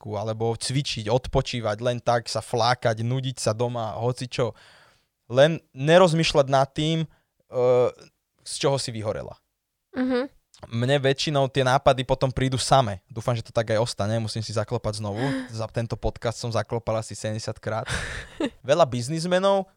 alebo cvičiť, odpočívať, len tak sa flákať, nudiť sa doma, hoci čo. Len nerozmyšľať nad tým, uh, z čoho si vyhorela. Uh-huh. Mne väčšinou tie nápady potom prídu same. Dúfam, že to tak aj ostane, musím si zaklopať znovu. Uh-huh. Za tento podcast som zaklopal asi 70krát. Veľa biznismenov,